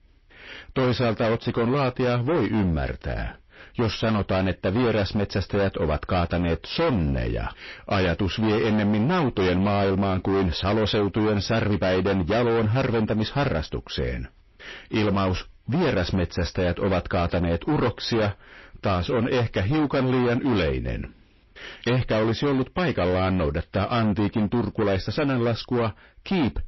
Toisaalta otsikon laatia voi ymmärtää jos sanotaan, että vierasmetsästäjät ovat kaataneet sonneja. Ajatus vie ennemmin nautojen maailmaan kuin saloseutujen sarvipäiden jaloon harventamisharrastukseen. Ilmaus vierasmetsästäjät ovat kaataneet uroksia taas on ehkä hiukan liian yleinen. Ehkä olisi ollut paikallaan noudattaa antiikin turkulaista sananlaskua Keep